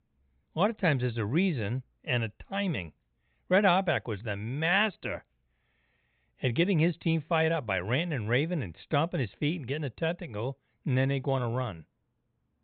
a lot of times there's a reason and a timing. Red Auerbach was the master at getting his team fired up by ranting and raving and stomping his feet and getting a technical, and then they go on to run.